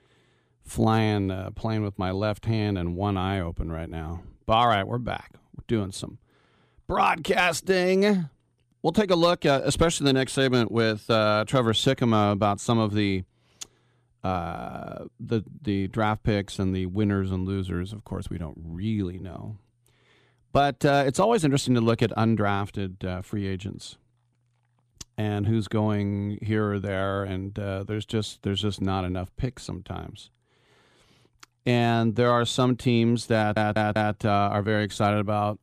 flying uh, playing with my left hand and one eye open right now but, all right we're back we're doing some broadcasting we'll take a look uh, especially in the next segment with uh, Trevor Sima about some of the uh the the draft picks and the winners and losers of course we don't really know but uh, it's always interesting to look at undrafted uh, free agents and who's going here or there and uh, there's just there's just not enough picks sometimes and there are some teams that uh, are very excited about